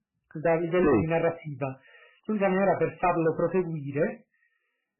dal livello sì. di narrativa, l'unica maniera per farlo proseguire